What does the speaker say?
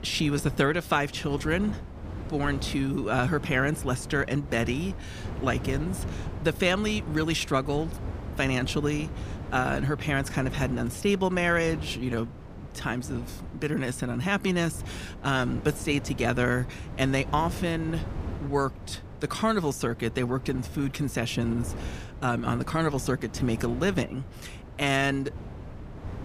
she was the third of five children born to uh, her parents, Lester and Betty Likens. The family really struggled financially, uh, and her parents kind of had an unstable marriage. You know, times of bitterness and unhappiness, um, but stayed together, and they often. Worked the carnival circuit. They worked in food concessions um, on the carnival circuit to make a living. And